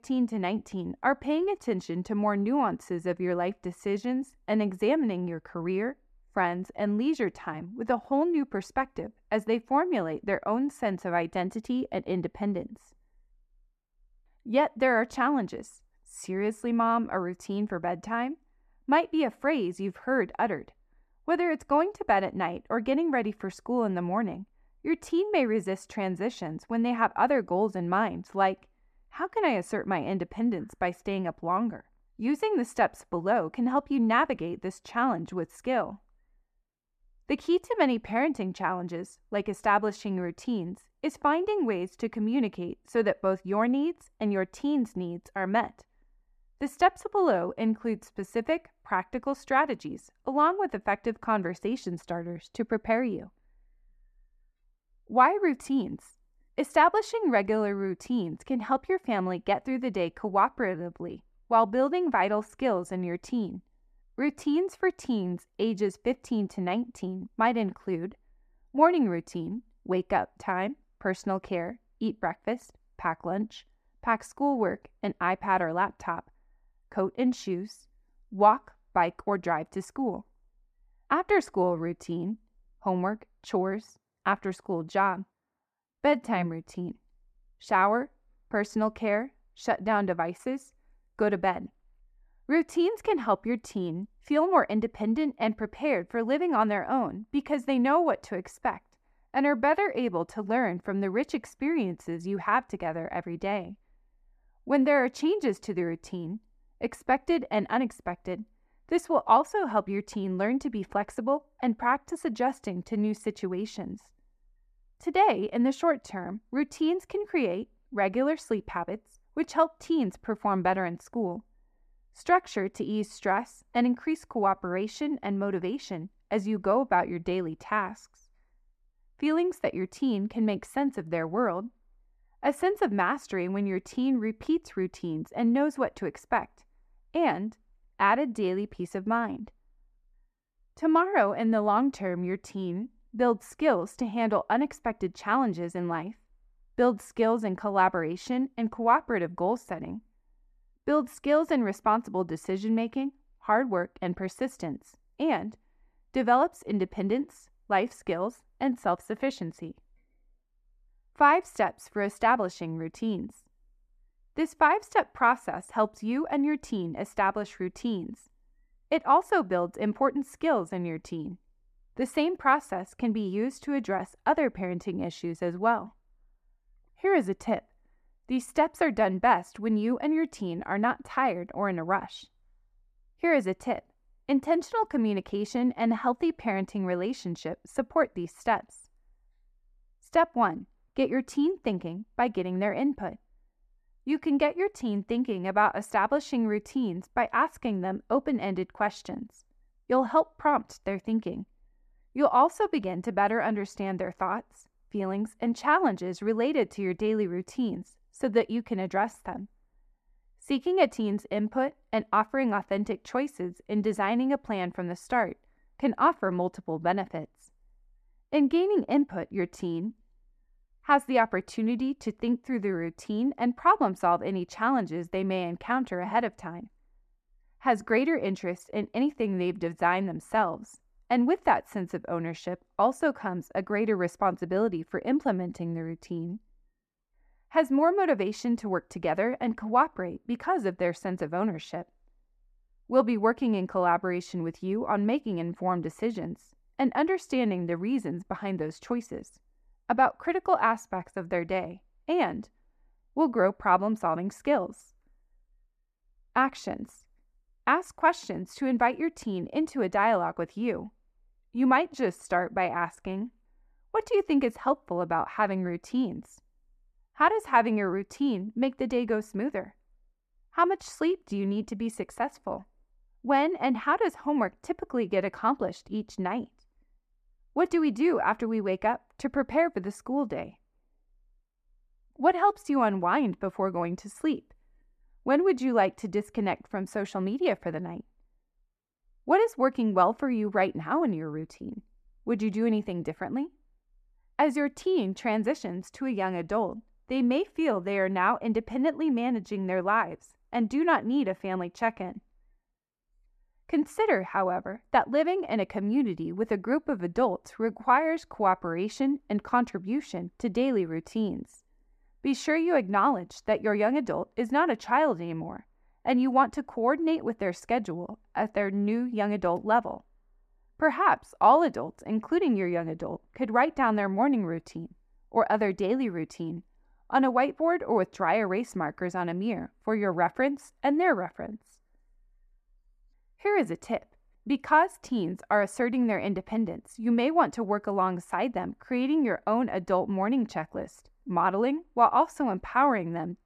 to 19 are paying attention to more nuances of your life decisions and examining your career Friends and leisure time with a whole new perspective as they formulate their own sense of identity and independence. Yet there are challenges. Seriously, mom, a routine for bedtime? Might be a phrase you've heard uttered. Whether it's going to bed at night or getting ready for school in the morning, your teen may resist transitions when they have other goals in mind, like, How can I assert my independence by staying up longer? Using the steps below can help you navigate this challenge with skill. The key to many parenting challenges, like establishing routines, is finding ways to communicate so that both your needs and your teen's needs are met. The steps below include specific, practical strategies, along with effective conversation starters to prepare you. Why routines? Establishing regular routines can help your family get through the day cooperatively while building vital skills in your teen. Routines for teens ages 15 to 19 might include morning routine, wake up time, personal care, eat breakfast, pack lunch, pack schoolwork, an iPad or laptop, coat and shoes, walk, bike, or drive to school, after school routine, homework, chores, after school job, bedtime routine, shower, personal care, shut down devices, go to bed. Routines can help your teen feel more independent and prepared for living on their own because they know what to expect and are better able to learn from the rich experiences you have together every day. When there are changes to the routine, expected and unexpected, this will also help your teen learn to be flexible and practice adjusting to new situations. Today, in the short term, routines can create regular sleep habits, which help teens perform better in school. Structure to ease stress and increase cooperation and motivation as you go about your daily tasks. Feelings that your teen can make sense of their world. A sense of mastery when your teen repeats routines and knows what to expect. And added daily peace of mind. Tomorrow, in the long term, your teen builds skills to handle unexpected challenges in life, builds skills in collaboration and cooperative goal setting. Builds skills in responsible decision making, hard work, and persistence, and develops independence, life skills, and self sufficiency. Five Steps for Establishing Routines This five step process helps you and your teen establish routines. It also builds important skills in your teen. The same process can be used to address other parenting issues as well. Here is a tip these steps are done best when you and your teen are not tired or in a rush here is a tip intentional communication and a healthy parenting relationship support these steps step one get your teen thinking by getting their input you can get your teen thinking about establishing routines by asking them open-ended questions you'll help prompt their thinking you'll also begin to better understand their thoughts Feelings and challenges related to your daily routines so that you can address them. Seeking a teen's input and offering authentic choices in designing a plan from the start can offer multiple benefits. In gaining input, your teen has the opportunity to think through the routine and problem solve any challenges they may encounter ahead of time, has greater interest in anything they've designed themselves. And with that sense of ownership also comes a greater responsibility for implementing the routine. Has more motivation to work together and cooperate because of their sense of ownership. Will be working in collaboration with you on making informed decisions and understanding the reasons behind those choices about critical aspects of their day and will grow problem solving skills. Actions Ask questions to invite your teen into a dialogue with you. You might just start by asking, What do you think is helpful about having routines? How does having a routine make the day go smoother? How much sleep do you need to be successful? When and how does homework typically get accomplished each night? What do we do after we wake up to prepare for the school day? What helps you unwind before going to sleep? When would you like to disconnect from social media for the night? What is working well for you right now in your routine? Would you do anything differently? As your teen transitions to a young adult, they may feel they are now independently managing their lives and do not need a family check in. Consider, however, that living in a community with a group of adults requires cooperation and contribution to daily routines. Be sure you acknowledge that your young adult is not a child anymore. And you want to coordinate with their schedule at their new young adult level. Perhaps all adults, including your young adult, could write down their morning routine or other daily routine on a whiteboard or with dry erase markers on a mirror for your reference and their reference. Here is a tip because teens are asserting their independence, you may want to work alongside them, creating your own adult morning checklist, modeling while also empowering them